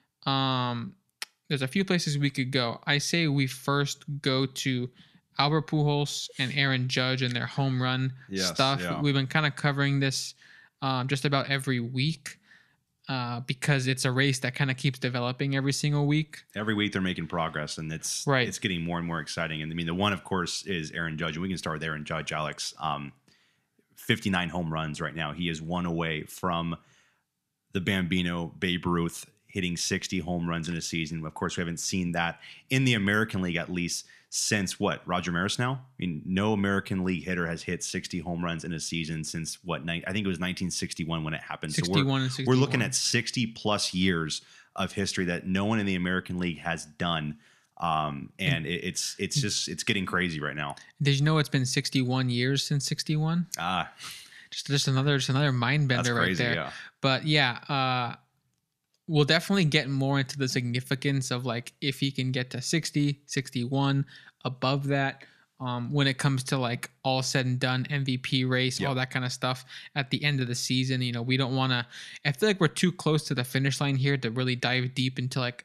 Um, there's a few places we could go. I say we first go to Albert Pujols and Aaron Judge and their home run yes, stuff. Yeah. We've been kind of covering this um, just about every week. Uh, because it's a race that kind of keeps developing every single week. Every week they're making progress, and it's right. It's getting more and more exciting. And I mean, the one, of course, is Aaron Judge. We can start there. And Judge Alex, um, fifty-nine home runs right now. He is one away from the Bambino Babe Ruth hitting sixty home runs in a season. Of course, we haven't seen that in the American League, at least since what Roger Maris now? I mean no American League hitter has hit 60 home runs in a season since what night I think it was 1961 when it happened 61 so we're, 61. we're looking at 60 plus years of history that no one in the American League has done um and it's it's just it's getting crazy right now. did you know it's been 61 years since 61? Ah. Uh, just just another just another mind bender crazy, right there. Yeah. But yeah, uh We'll definitely get more into the significance of like if he can get to 60, 61, above that. Um, When it comes to like all said and done, MVP race, yep. all that kind of stuff at the end of the season, you know, we don't want to. I feel like we're too close to the finish line here to really dive deep into like